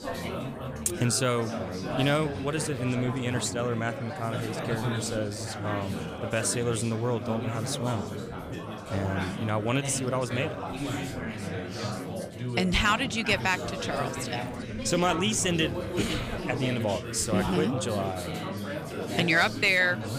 and so you know what is it in the movie interstellar matthew mcconaughey's character says um, the best sailors in the world don't know how to swim and you know i wanted to see what i was made of and how did you get back to charleston. so my lease ended at the end of august so mm-hmm. i quit in july and you're up there